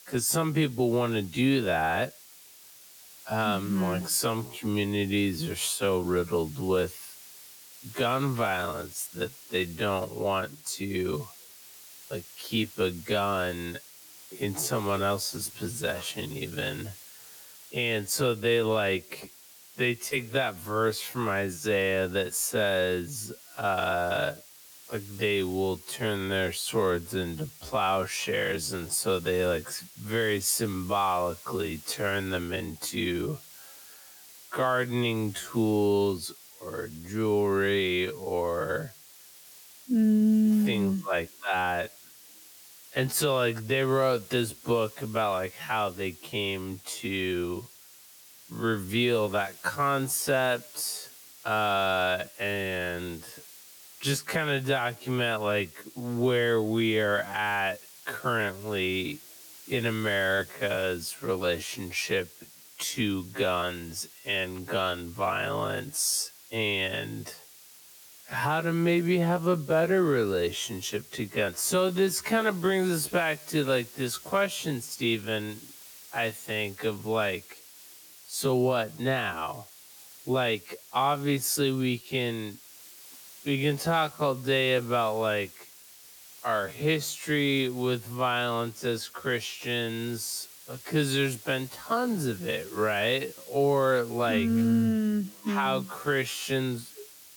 some people want to do that um mm-hmm. like some communities are so riddled with gun violence that they don't want to like keep a gun in someone else's possession even and so they like they take that verse from isaiah that says uh like they will turn their swords into plowshares and so they like very symbolically turn them into gardening tools or jewelry or mm. things like that and so like they wrote this book about like how they came to reveal that concept uh, and just kind of document like where we are at currently in america's relationship to guns and gun violence and how to maybe have a better relationship to guns so this kind of brings us back to like this question stephen i think of like so what now like obviously we can we can talk all day about like our history with violence as christians because there's been tons of it right or like mm-hmm. how christians